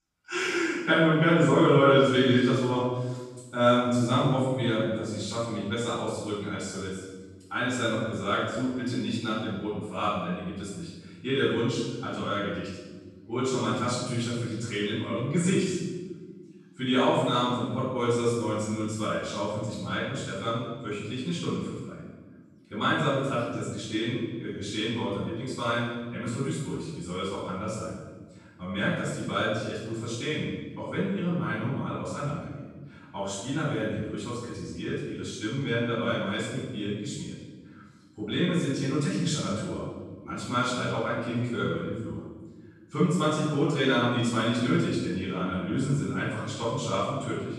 keine, keine Sorge, Leute, deswegen lese ich das vor. Ähm, zusammen hoffen wir, dass ich es schaffe, mich besser auszudrücken als zuletzt. Eines sei noch gesagt: Sucht bitte nicht nach dem roten Faden, denn den gibt es nicht. Hier der Wunsch, also euer Gedicht: Holt schon mal Taschentücher für die Tränen in eurem Gesicht. Für die Aufnahmen von Pottbolzers 1902 schaufeln sich Mike und Stefan wöchentlich eine Stunde für frei. Gemeinsam betrachten sie das Geschehen bei unserem Lieblingsverein MSV Duisburg. Wie soll es auch anders sein? Man merkt, dass die beiden sich echt gut verstehen auch wenn ihre Meinungen mal auseinandergehen. Auch Spieler werden hier durchaus kritisiert, ihre Stimmen werden dabei meist mit Bier geschmiert. Probleme sind hier nur technischer Natur. Manchmal schreit auch ein Kind quer über den Flur. 25 Co-Trainer haben die zwei nicht nötig, denn ihre Analysen sind einfach gestochen, scharf und tödlich.